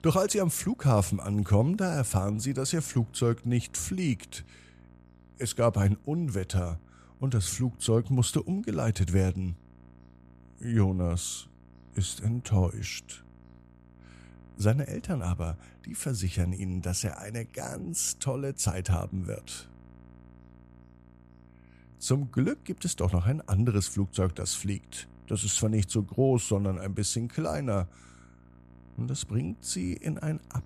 Doch als sie am Flughafen ankommen, da erfahren sie, dass ihr Flugzeug nicht fliegt. Es gab ein Unwetter und das Flugzeug musste umgeleitet werden. Jonas ist enttäuscht. Seine Eltern aber, die versichern ihnen, dass er eine ganz tolle Zeit haben wird. Zum Glück gibt es doch noch ein anderes Flugzeug, das fliegt. Das ist zwar nicht so groß, sondern ein bisschen kleiner, und das bringt sie in ein